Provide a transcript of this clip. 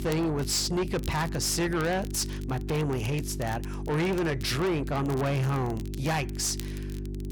thing and would sneak a pack of cigarettes, my family hates that, or even a drink on the way home. Yikes.